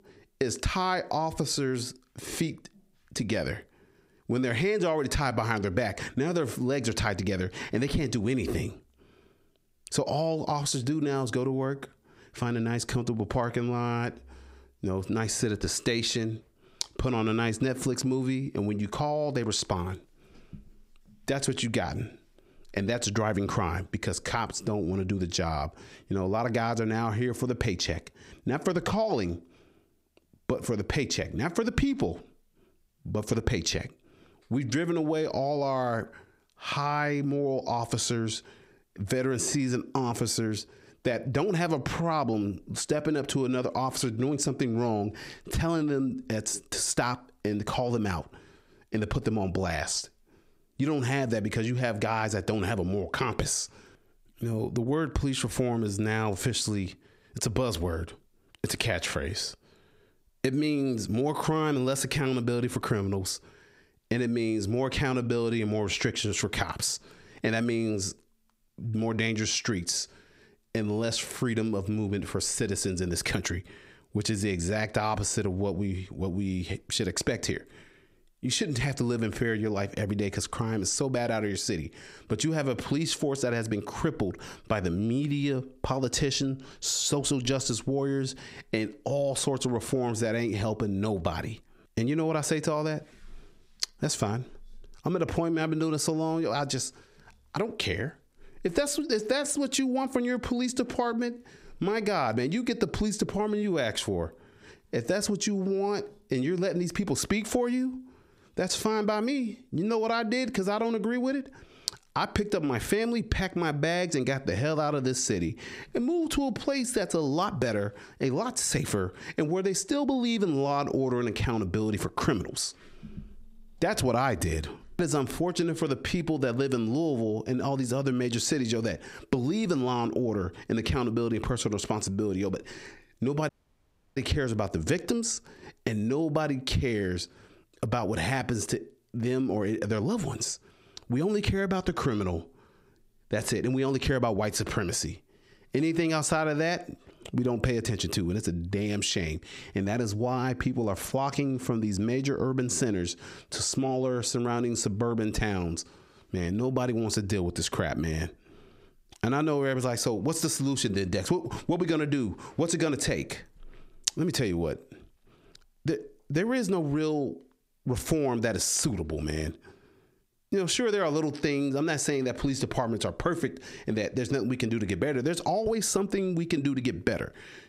is tie officers' feet together. When their hands are already tied behind their back, now their legs are tied together and they can't do anything. So, all officers do now is go to work, find a nice, comfortable parking lot, you know, nice sit at the station, put on a nice Netflix movie, and when you call, they respond. That's what you've gotten. And that's a driving crime because cops don't want to do the job. You know, a lot of guys are now here for the paycheck, not for the calling, but for the paycheck, not for the people, but for the paycheck. We've driven away all our high moral officers, veteran seasoned officers that don't have a problem stepping up to another officer doing something wrong, telling them it's to stop and call them out, and to put them on blast. You don't have that because you have guys that don't have a moral compass. You know, the word police reform is now officially—it's a buzzword, it's a catchphrase. It means more crime and less accountability for criminals. And it means more accountability and more restrictions for cops. And that means more dangerous streets and less freedom of movement for citizens in this country, which is the exact opposite of what we what we should expect here. You shouldn't have to live in fear of your life every day because crime is so bad out of your city. But you have a police force that has been crippled by the media, politicians, social justice warriors and all sorts of reforms that ain't helping nobody. And you know what I say to all that? That's fine. I'm at a point man, I've been doing this so long. Yo, I just I don't care. If that's if that's what you want from your police department, my God, man, you get the police department you asked for. If that's what you want and you're letting these people speak for you, that's fine by me. You know what I did? Cause I don't agree with it? I picked up my family, packed my bags, and got the hell out of this city. And moved to a place that's a lot better, a lot safer, and where they still believe in law and order and accountability for criminals. That's what I did. It's unfortunate for the people that live in Louisville and all these other major cities, yo, that believe in law and order and accountability and personal responsibility, yo. But nobody cares about the victims and nobody cares about what happens to them or their loved ones. We only care about the criminal. That's it. And we only care about white supremacy. Anything outside of that, we don't pay attention to. And it's a damn shame. And that is why people are flocking from these major urban centers. To smaller surrounding suburban towns. Man, nobody wants to deal with this crap, man. And I know everybody's like, so what's the solution then, Dex? What, what are we gonna do? What's it gonna take? Let me tell you what. There, there is no real reform that is suitable, man. You know, sure there are little things. I'm not saying that police departments are perfect and that there's nothing we can do to get better. There's always something we can do to get better.